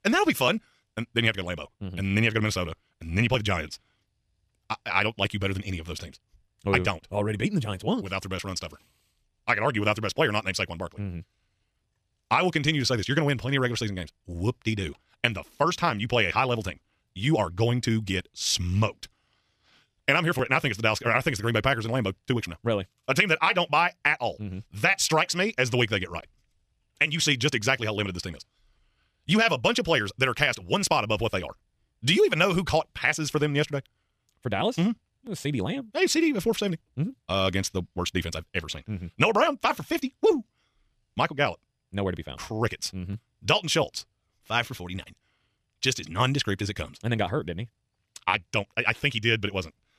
And that'll be fun. And then you have to go to Lambeau. Mm-hmm. And then you have to go to Minnesota. And then you play the Giants. I I don't like you better than any of those teams. Oh, I don't. Already beaten the Giants once. Without their best run stuffer. I could argue without their best player, not named Saquon Barkley. Mm-hmm. I will continue to say this you're going to win plenty of regular season games. Whoop de doo. And the first time you play a high level team. You are going to get smoked. And I'm here for it. And I think it's the Dallas, or I think it's the Green Bay Packers in Lambeau two weeks from now. Really? A team that I don't buy at all. Mm-hmm. That strikes me as the week they get right. And you see just exactly how limited this team is. You have a bunch of players that are cast one spot above what they are. Do you even know who caught passes for them yesterday? For Dallas? hmm. CD Lamb. Hey, CD, 4 for 70. Mm-hmm. Uh, against the worst defense I've ever seen. Mm-hmm. Noah Brown, 5 for 50. Woo! Michael Gallup. Nowhere to be found. Crickets. Mm-hmm. Dalton Schultz, 5 for 49. Just as nondescript as it comes. And then got hurt, didn't he? I don't. I, I think he did, but it wasn't.